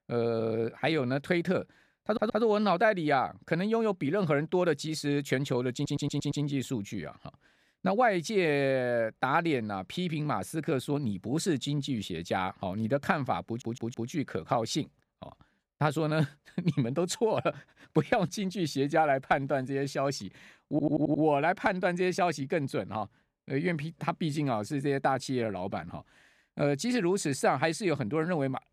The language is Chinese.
呃，还有呢，推特。他说：“我脑袋里啊，可能拥有比任何人多的及时全球的经济数据啊！哈，那外界打脸啊，批评马斯克说你不是经济学家，好，你的看法不具可靠性他说呢：“你们都错了，不要经济学家来判断这些消息，我来判断这些消息更准哈，因为他毕竟啊是这些大企业的老板哈。”呃，即使如此，上还是有很多人认为马